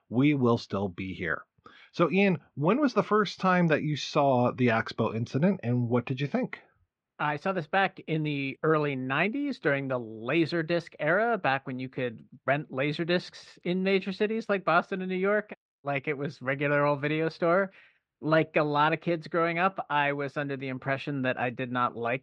we will still be here so ian when was the first time that you saw the oxbow incident and what did you think i saw this back in the early 90s during the laser disc era back when you could rent laser discs in major cities like boston and new york like it was regular old video store like a lot of kids growing up, I was under the impression that I did not